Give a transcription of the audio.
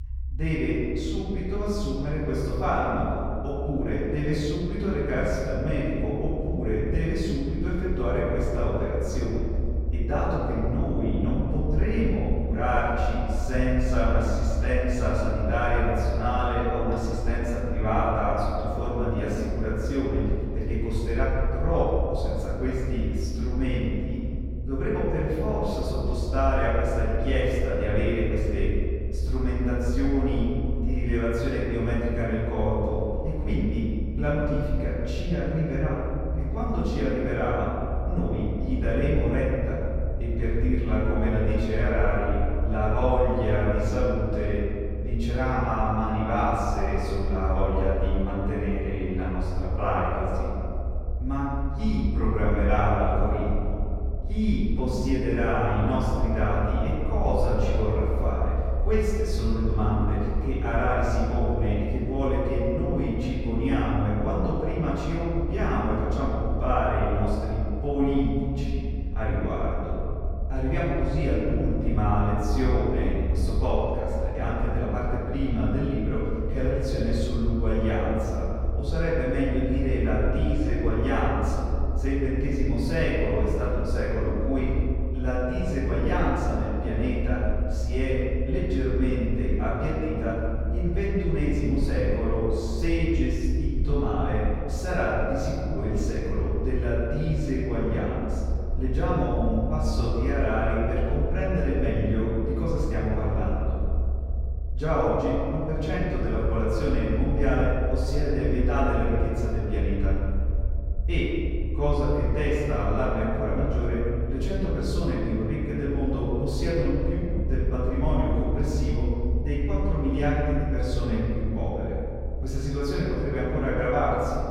deve subito assumere questo farmaco oppure deve subito recarsi dal medico oppure deve subito effettuare questa operazione. E dato che noi non potremo curarci senza un'assistenza sanitaria nazionale o un'assistenza privata sotto forma di assicurazione perché costerà troppo senza questi strumenti, dovremo per forza sottostare a questa richiesta di avere queste strumentazioni di rilevazione biometrica nel corpo e quindi la notifica ci arriverà e quando ci arriverà noi gli daremo retta. E per dirla come la dice Arari, la voglia di salute vincerà a mani basse sulla voglia di mantenere la nostra privacy. Ma chi programmerà l'algoritmo? Chi possiederà i nostri dati e cosa ci vorrà fare? Queste sono le domande che Arari si pone e che vuole che noi ci poniamo e quanto prima ci occupiamo e facciamo occupare i nostri politici. A riguardo. Arriviamo così all'ultima lezione di questo podcast e anche della parte prima del libro che è la lezione sull'uguaglianza o sarebbe meglio dire la diseguaglianza. Se il XX secolo è stato un secolo in cui la diseguaglianza nel pianeta si è leggermente appiattita, il XXI secolo se gestito male sarà di sicuro il secolo della diseguaglianza. Leggiamo un passo di Harari per comprendere meglio di cosa stiamo parlando. Già oggi l'1% della popolazione mondiale possiede metà della ricchezza del pianeta. E, cosa che desta allarme ancora maggiore, le 100 persone più ricche del mondo possiedono più del patrimonio complessivo dei 4 miliardi di persone più povere. Questa situazione potrebbe ancora aggravarsi,